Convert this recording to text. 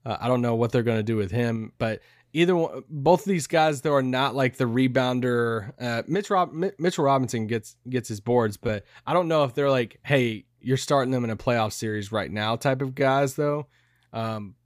I don't know what they're going to do with him, but either one, both of these guys though are not like the rebounder. Uh, Mitch Rob, M- Mitchell Robinson gets gets his boards, but I don't know if they're like, hey, you're starting them in a playoff series right now, type of guys though. Um,